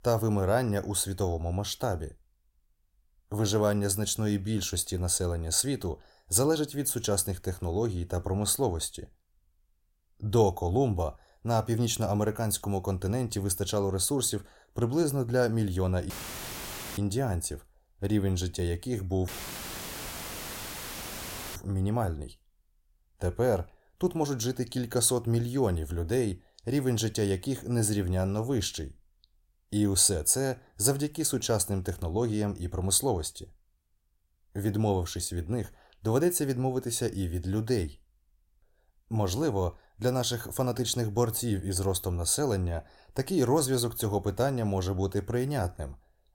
та вимирання у світовому масштабі. Виживання значної більшості населення світу залежить від сучасних технологій та промисловості. До Колумба на північноамериканському континенті вистачало ресурсів приблизно для мільйона індіанців, рівень життя яких був мінімальний. Тепер тут можуть жити кількасот мільйонів людей, рівень життя яких незрівнянно вищий, і усе це завдяки сучасним технологіям і промисловості. Відмовившись від них. Доведеться відмовитися і від людей. Можливо, для наших фанатичних борців із зростом населення такий розв'язок цього питання може бути прийнятним,